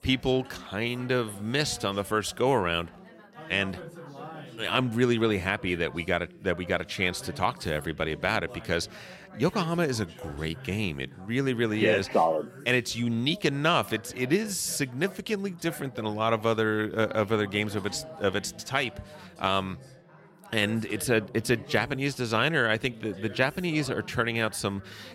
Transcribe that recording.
people kind of missed on the first go around, and. I'm really, really happy that we got it that we got a chance to talk to everybody about it because Yokohama is a great game. It really, really yeah, is solid and it's unique enough it's it is significantly different than a lot of other uh, of other games of its of its type. um. And it's a it's a Japanese designer. I think the the Japanese are turning out some